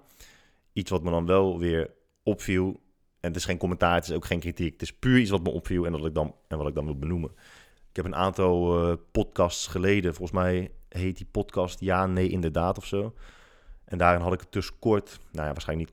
Iets wat me dan wel weer opviel. En het is geen commentaar, het is ook geen kritiek. Het is puur iets wat me opviel en wat ik dan, en wat ik dan wil benoemen. Ik heb een aantal uh, podcasts geleden. Volgens mij heet die podcast Ja, Nee, Inderdaad of zo. En daarin had ik het dus kort. Nou ja, waarschijnlijk niet